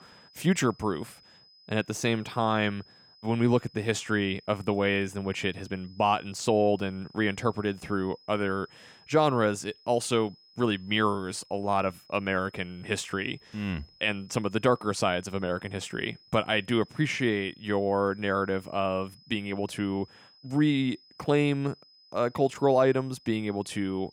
future proof. And at the same time, when we look at the history of the ways in which it has been bought and sold and reinterpreted through other genres, it also really mirrors a lot of american history mm. and some of the darker sides of american history but i do appreciate your narrative of being able to reclaim uh, cultural items being able to